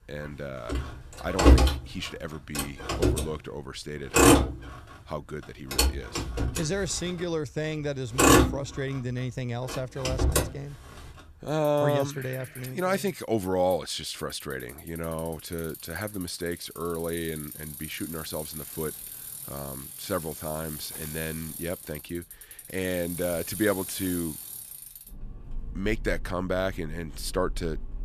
And uh, I don't think he should ever be overlooked or overstated how how good that he really is is there a singular thing that is more frustrating than anything else after last night's game um, or yesterday afternoon you know game? i think overall it's just frustrating you know to, to have the mistakes early and and be shooting ourselves in the foot um, several times and then yep thank you and uh, to be able to make that comeback and, and start to